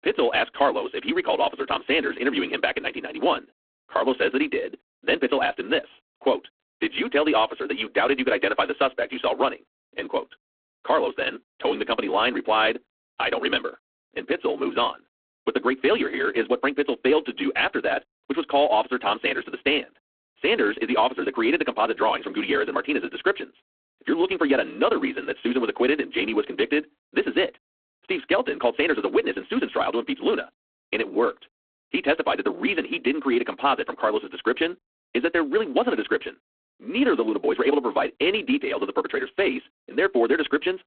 Pitzel asked Carlos if he recalled Officer Tom Sanders interviewing him back in 1991. Carlos says that he did, then Pitzel asked him this: quote, "Did you tell the officer that you doubted you could identify the suspect you saw running?" End quote?" Carlos then, towing the company line, replied, "I don't remember." And Pitzel moves on. But the great failure here is what Frank Pitzel failed to do after that, which was call Officer Tom Sanders to the stand. Sanders is the officer that created the composite drawings from Gutierrez and Martinez's descriptions. If you're looking for yet another reason that Susan was acquitted and Jamie was convicted, this is it. Steve Skelton called Sanders as a witness in Susan's trial to impeach Luna, and it worked. He testified that the reason he didn't create a composite from Carlos's description is that there really wasn't a description. Neither of the Luna boys were able to provide any details of the perpetrator's face, and therefore their descriptions